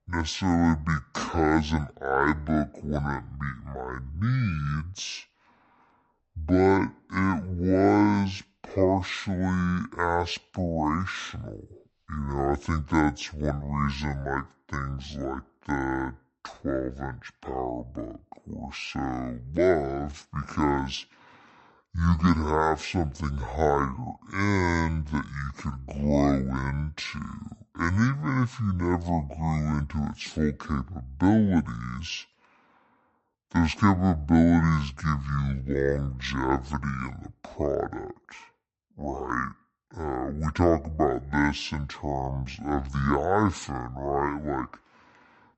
necessarily because an ibook wouldn't meet my needs but it was partially aspirational you know i think that's one reason like things like the 12 inch powerbook were so loved because you could have something higher end that you could grow into and even if you never grew into its full capabilities those capabilities give you longevity in the product right uh, we talk about this in terms of the iphone right like